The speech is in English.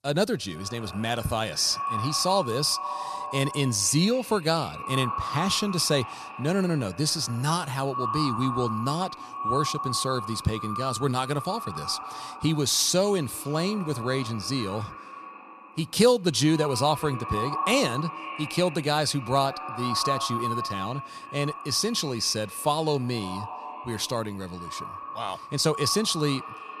Another Jew, his name was Mattathias, and he saw this. And in zeal for God and in passion to say, No, no, no, no, no, this is not how it will be. We will not worship and serve these pagan gods. We're not going to fall for this. He was so inflamed with rage and zeal, he killed the Jew that was offering the pig and he killed the guys who brought the statue into the town and essentially said, Follow me. We are starting revolution. Wow. And so essentially,